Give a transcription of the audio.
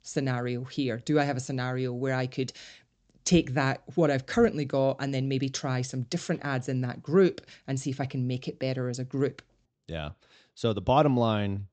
scenario here? Do I have a scenario where I could take that, what I've currently got, and then maybe try some different ads in that group and see if I can make it better as a group? Yeah. So the bottom line